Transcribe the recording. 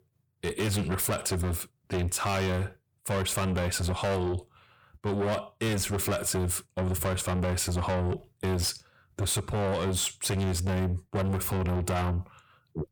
it isn't reflective of the entire Forest fan base as a whole. But what is reflective of the Forest fan base as a whole is the supporters singing his name when we're four 0 down,